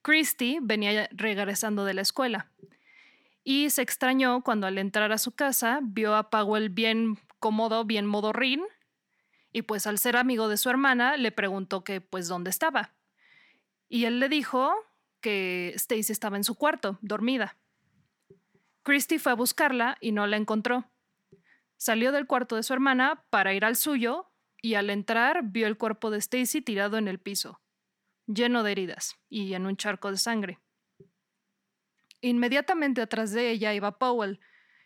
Christy venía regresando de la escuela. Y se extrañó cuando al entrar a su casa vio a Powell bien cómodo, bien modorrin, y pues al ser amigo de su hermana le preguntó que pues dónde estaba, y él le dijo que Stacy estaba en su cuarto, dormida. Christie fue a buscarla y no la encontró. Salió del cuarto de su hermana para ir al suyo, y al entrar vio el cuerpo de Stacy tirado en el piso, lleno de heridas y en un charco de sangre. Inmediatamente atrás de ella iba Powell,